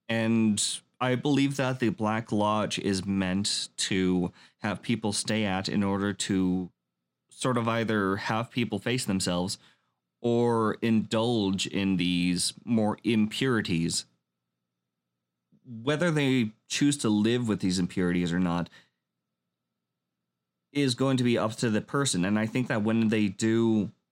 And I believe that the Black Lodge is meant to have people stay at in order to sort of either have people face themselves or indulge in these more impurities. Whether they choose to live with these impurities or not is going to be up to the person. And I think that when they do